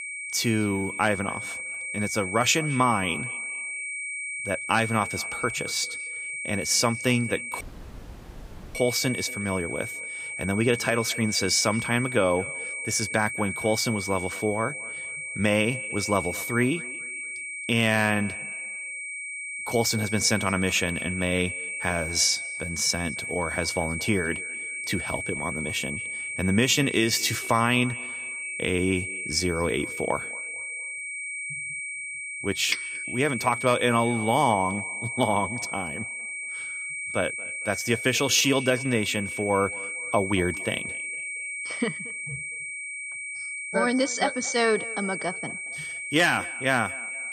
to Ivanov. And it's a Russian mine that Ivanov has purchased. And it's something that Colson is familiar with. And then we get a title screen that says, Some time ago, this is back when Colson was level four, May was level three. And Colson has been sent on a mission, and May has been sent or has volunteered to help him on the mission. And the mission is to find a 084, which. We haven't talked about it in a long, long time, but that's the official shield designation for a weird thing, or in this episode, a MacGuffin. Yeah, yeah,